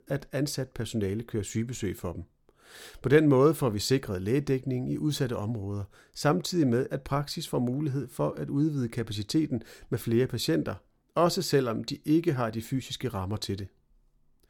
at ansat personale kører sygebesøg for dem. På den måde får vi sikret lægedækning i udsatte områder, samtidig med, at praksis får mulighed for at udvide kapaciteten med flere patienter, også selvom de ikke har de fysiske rammer til det.